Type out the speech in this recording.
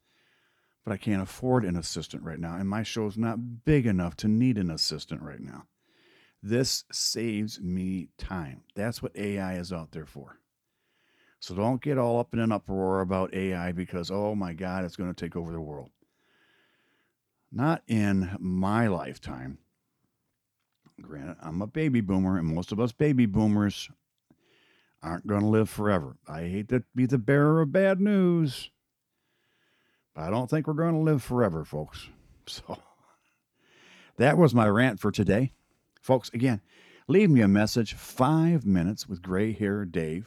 but i can't afford an assistant right now and my show is not big enough to need an assistant right now this saves me time. That's what AI is out there for. So don't get all up in an uproar about AI because, oh my God, it's going to take over the world. Not in my lifetime. Granted, I'm a baby boomer, and most of us baby boomers aren't going to live forever. I hate to be the bearer of bad news, but I don't think we're going to live forever, folks. So that was my rant for today folks again leave me a message five minutes with